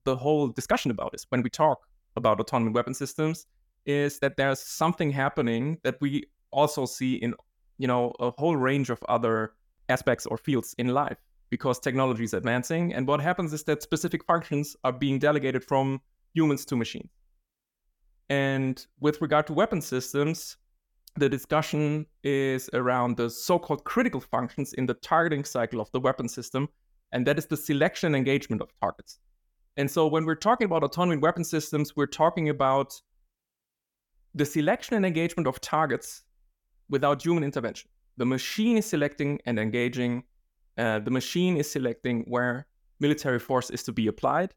the whole discussion about is when we talk about autonomous weapon systems, is that there's something happening that we also see in you know a whole range of other aspects or fields in life because technology is advancing. And what happens is that specific functions are being delegated from humans to machines. And with regard to weapon systems the discussion is around the so-called critical functions in the targeting cycle of the weapon system, and that is the selection and engagement of targets. and so when we're talking about autonomous weapon systems, we're talking about the selection and engagement of targets without human intervention. the machine is selecting and engaging. Uh, the machine is selecting where military force is to be applied.